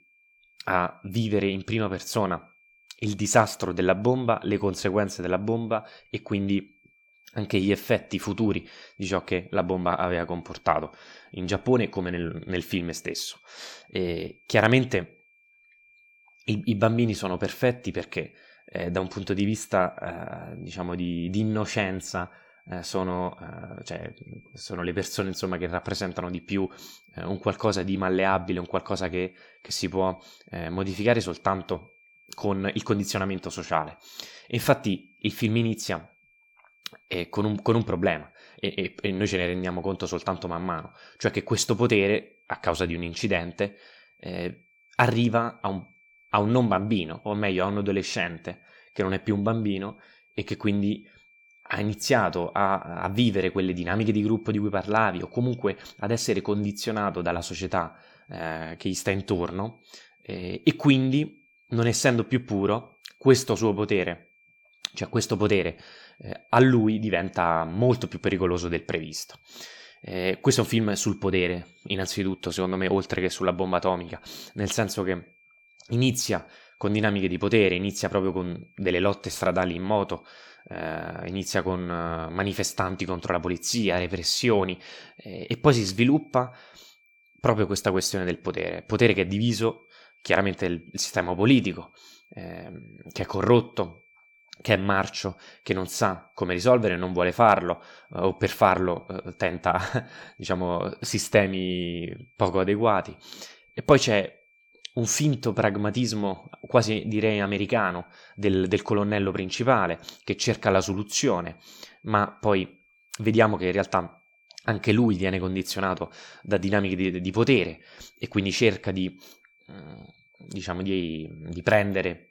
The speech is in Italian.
a vivere in prima persona il disastro della bomba, le conseguenze della bomba e quindi anche gli effetti futuri di ciò che la bomba aveva comportato in Giappone come nel, nel film stesso. E chiaramente i, i bambini sono perfetti perché eh, da un punto di vista eh, diciamo di, di innocenza eh, sono, eh, cioè, sono le persone insomma, che rappresentano di più eh, un qualcosa di malleabile, un qualcosa che, che si può eh, modificare soltanto con il condizionamento sociale. E infatti il film inizia e con, un, con un problema e, e noi ce ne rendiamo conto soltanto man mano cioè che questo potere a causa di un incidente eh, arriva a un, a un non bambino o meglio a un adolescente che non è più un bambino e che quindi ha iniziato a, a vivere quelle dinamiche di gruppo di cui parlavi o comunque ad essere condizionato dalla società eh, che gli sta intorno eh, e quindi non essendo più puro questo suo potere cioè, questo potere eh, a lui diventa molto più pericoloso del previsto. Eh, questo è un film sul potere innanzitutto, secondo me, oltre che sulla bomba atomica, nel senso che inizia con dinamiche di potere, inizia proprio con delle lotte stradali in moto, eh, inizia con manifestanti contro la polizia, repressioni eh, e poi si sviluppa proprio questa questione del potere potere che è diviso chiaramente il sistema politico, eh, che è corrotto che è marcio, che non sa come risolvere, non vuole farlo o per farlo tenta, diciamo, sistemi poco adeguati. E poi c'è un finto pragmatismo quasi direi americano del, del colonnello principale che cerca la soluzione, ma poi vediamo che in realtà anche lui viene condizionato da dinamiche di, di potere e quindi cerca di, diciamo, di, di prendere.